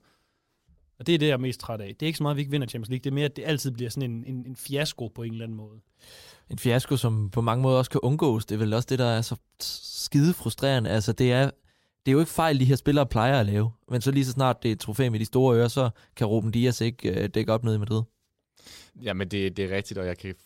Og det er det, jeg er mest træt af. Det er ikke så meget, at vi ikke vinder Champions League. Det er mere, at det altid bliver sådan en, en, en, fiasko på en eller anden måde. En fiasko, som på mange måder også kan undgås. Det er vel også det, der er så skide frustrerende. Altså, det er, det er jo ikke fejl, de her spillere plejer at lave. Men så lige så snart det er et trofæ med de store ører, så kan Ruben Dias ikke uh, dække op noget i Madrid. Ja, men det, det er rigtigt, og jeg kan